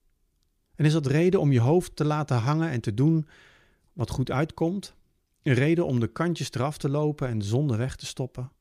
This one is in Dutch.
En is dat reden om je hoofd te laten hangen en te doen wat goed uitkomt? Een reden om de kantjes eraf te lopen en zonder weg te stoppen?